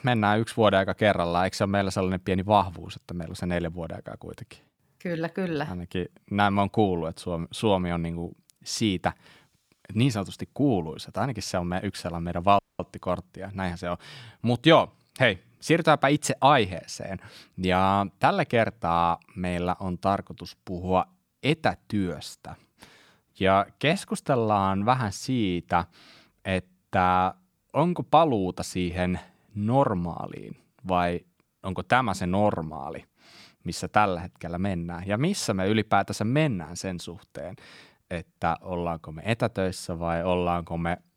mennään yksi vuoden aika kerrallaan. Eikö se ole meillä sellainen pieni vahvuus, että meillä on se neljä vuoden aikaa kuitenkin? Kyllä, kyllä. Ainakin näin mä oon kuullut, että Suomi, Suomi on niin kuin siitä että niin sanotusti kuuluisa. ainakin se on meidän, yksi sellainen meidän valttikorttia. se on. Mutta joo, hei, siirrytäänpä itse aiheeseen. Ja tällä kertaa meillä on tarkoitus puhua etätyöstä. Ja keskustellaan vähän siitä, että onko paluuta siihen normaaliin vai onko tämä se normaali missä tällä hetkellä mennään ja missä me ylipäätänsä mennään sen suhteen, että ollaanko me etätöissä vai ollaanko me